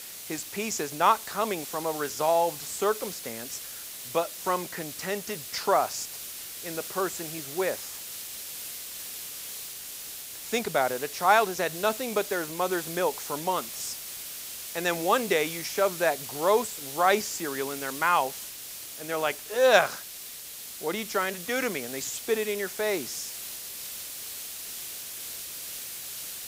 his peace is not coming from a resolved circumstance, but from contented trust in the person he's with. Think about it. A child has had nothing but their mother's milk for months. And then one day you shove that gross rice cereal in their mouth and they're like, ugh, what are you trying to do to me? And they spit it in your face.